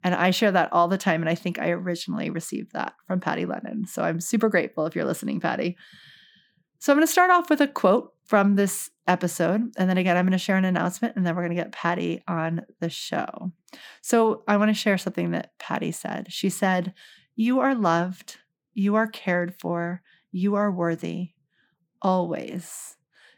And I share that all the time. And I think I originally received that from Patty Lennon. So, I'm super grateful if you're listening, Patty. So, I'm going to start off with a quote. From this episode. And then again, I'm going to share an announcement and then we're going to get Patty on the show. So I want to share something that Patty said. She said, You are loved, you are cared for, you are worthy, always.